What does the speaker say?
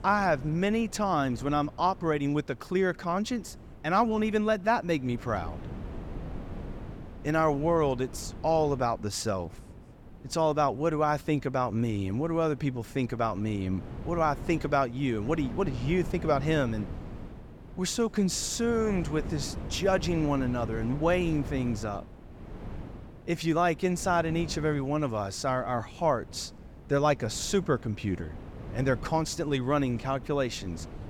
i have many times when i'm operating with a clear conscience and i won't even let that make me proud in our world it's all about the self it's all about what do i think about me and what do other people think about me and what do i think about you and what do you, what do you think about him and we're so consumed with this judging one another and weighing things up if you like inside in each of every one of us our, our hearts they're like a supercomputer and they're constantly running calculations